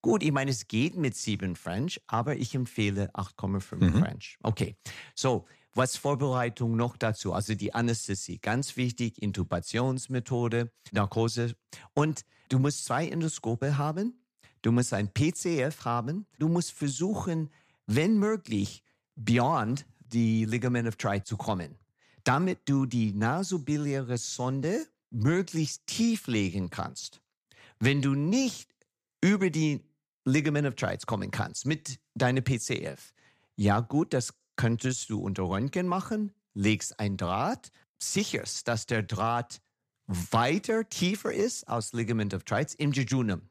Gut, ich meine, es geht mit 7 French, aber ich empfehle 8,5 mhm. French. Okay. So was Vorbereitung noch dazu, also die Anästhesie, ganz wichtig Intubationsmethode, Narkose und du musst zwei Endoskope haben. Du musst ein PCF haben. Du musst versuchen, wenn möglich beyond die Ligament of trite zu kommen, damit du die Nasobiliäre Sonde möglichst tief legen kannst. Wenn du nicht über die Ligament of trite kommen kannst mit deine PCF. Ja gut, das Könntest du unter Unterröntgen machen, legst ein Draht, sicherst, dass der Draht weiter tiefer ist als Ligament of Trites im Jejunum